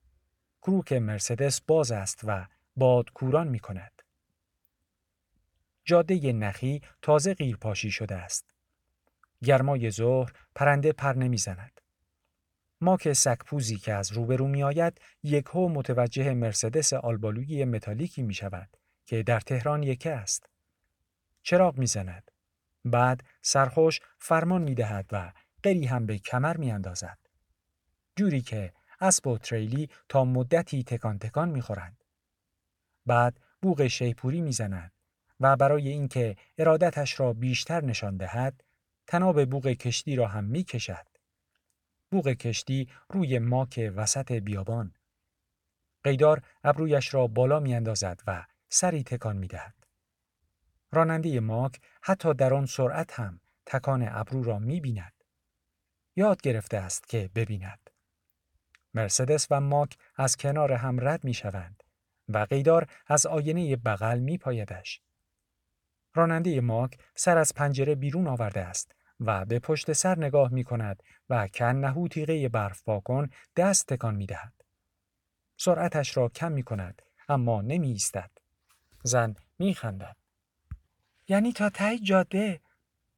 کروک مرسدس باز است و باد کوران می کند. جاده نخی تازه غیرپاشی شده است. گرمای ظهر پرنده پر نمی ما که سکپوزی که از روبرو می آید یک هو متوجه مرسدس آلبالویی متالیکی می شود که در تهران یکی است. چراغ می زند. بعد سرخوش فرمان می دهد و قری هم به کمر می اندازد. جوری که اسب و تریلی تا مدتی تکان تکان می خورند. بعد بوغ شیپوری می زند. و برای اینکه ارادتش را بیشتر نشان دهد، تناب بوق کشتی را هم می کشد. بوق کشتی روی ماک وسط بیابان. قیدار ابرویش را بالا می اندازد و سری تکان می دهد. راننده ماک حتی در آن سرعت هم تکان ابرو را می بیند. یاد گرفته است که ببیند. مرسدس و ماک از کنار هم رد می شوند و قیدار از آینه بغل می پایدش راننده ماک سر از پنجره بیرون آورده است و به پشت سر نگاه می کند و کن نهو تیغه برف باکن دست تکان می دهد. سرعتش را کم می کند اما نمی ایستد. زن می خندد. یعنی تا تای جاده